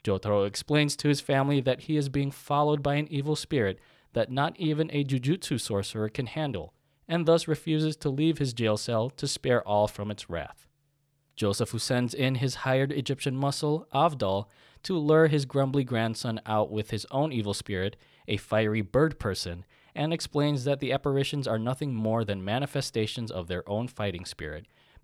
Jotaro explains to his family that he is being followed by an evil spirit. That not even a jujutsu sorcerer can handle, and thus refuses to leave his jail cell to spare all from its wrath. Joseph, who sends in his hired Egyptian muscle, Avdal, to lure his grumbly grandson out with his own evil spirit, a fiery bird person, and explains that the apparitions are nothing more than manifestations of their own fighting spirit,